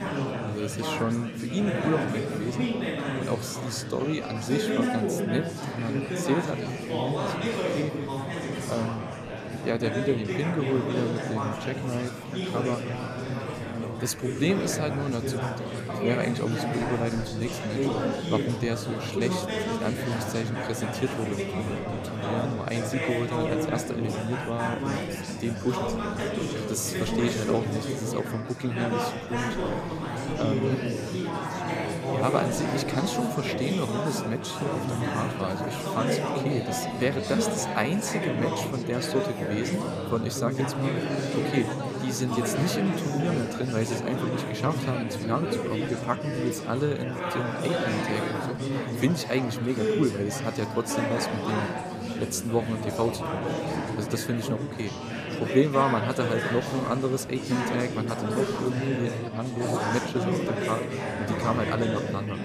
Also das ist schon für ihn ein cooler Moment gewesen und auch die Story an sich war ganz nett, die man erzählt hat im Turnier. es war okay. Ähm, hier hat er wieder den Pin geholt, wieder mit dem Jackknife-Cover. Das Problem ist halt nur, es wäre eigentlich auch eine super Überleitung zum nächsten Match. Warum der so schlecht in Anführungszeichen präsentiert wurde im, Tur- im Turnier, nur einen Sieg geholt hat, als erster eliminiert war und den pushen sie jetzt. Also, das verstehe ich halt auch nicht. Das ist auch vom Booking her ein bisschen komisch. Ähm ja, aber an sich, ich kann es schon verstehen, warum das Match hier auf der Karte war. Also, ich fand es okay. Das, wäre das das einzige Match von der Sorte gewesen, von ich sag jetzt mal, okay. Die sind jetzt nicht im Turnier mehr drin, weil sie es einfach nicht geschafft haben, ins Finale zu kommen. Wir packen die jetzt alle in so einen Eight-Man-Tag oder so. Finde ich eigentlich mega cool, weil es hat ja trotzdem was mit dem letzten Wochen im TV zu tun. Also, das finde ich noch okay. Das Problem war, man hatte halt noch ein anderes Eight-Man-Tag, man hatte noch irgendwie belanglosere Matches auf der Card und die kamen halt alle nacheinander.